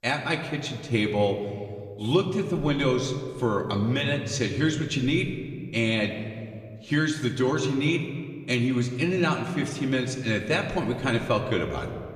at my kitchen table, looked at the windows for a minute said here's what you need and here's the doors you need and he was in and out in 15 minutes and at that point we kind of felt good about it